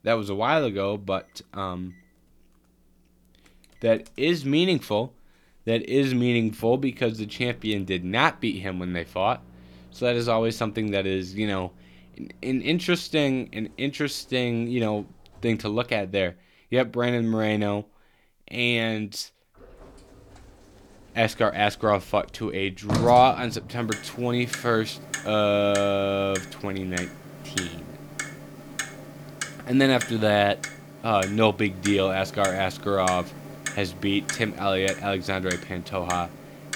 that was a while ago but um, that is meaningful that is meaningful because the champion did not beat him when they fought so that is always something that is you know an, an interesting an interesting you know thing to look at there Yep, Brandon Moreno and Askar Askarov fought to a draw on September 21st of 2019 and then after that, uh, no big deal, Askar Askarov has beat Tim Elliott, Alexandre Pantoja,